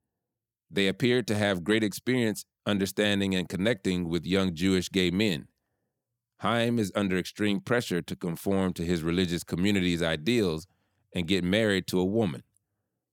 they appear to have great experience understanding and connecting with young jewish gay men heim is under extreme pressure to conform to his religious community's ideals and get married to a woman